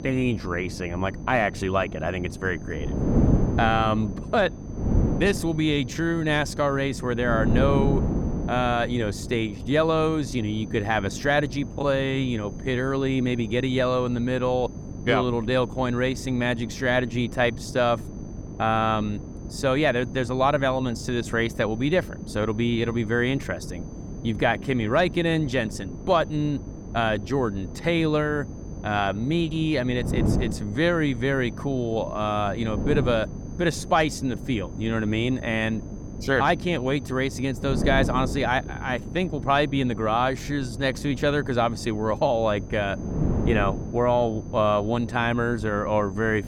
racing. I'm like, I actually like it. I think it's very creative. Um, but this will be a true NASCAR race where there are no uh, you know, staged yellows. You know, you could have a strategy play, you know, pit early, maybe get a yellow in the middle, do yeah. a little Dale coin racing magic strategy type stuff. Um so yeah, there, there's a lot of elements to this race that will be different. So it'll be it'll be very interesting. You've got Kimi Raikkonen, Jensen Button, uh, Jordan Taylor, uh, Miggy. I mean, it's it's it's very very cool. Uh, you know, a bit of a bit of spice in the field. You know what I mean? And sure. I can't wait to race against those guys. Honestly, I, I think we'll probably be in the garages next to each other because obviously we're all like, uh, you know, we're all uh, one timers or or very